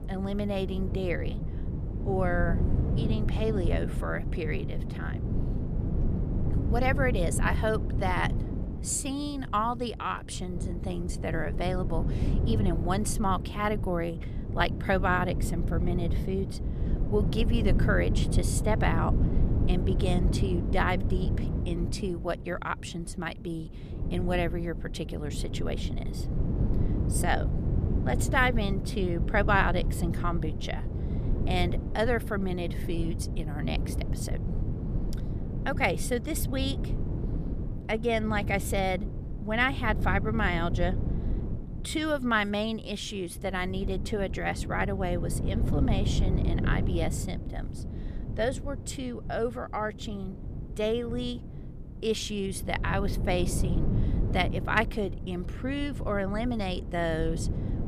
eliminating dairy, or Eating paleo for a period of time. Whatever it is, I hope that seeing all the options and things that are available, even in one small category like probiotics and fermented foods, will give you the courage to step out and begin to dive deep into what your options might be in whatever your particular situation is. So, let's dive into probiotics and kombucha and other fermented foods in our next episode. Okay, so this week again like I said, when I had fibromyalgia, two of my main issues that I needed to address right away was inflammation and IBS symptoms. Those were two overarching daily issues that I was facing that if I could improve or eliminate those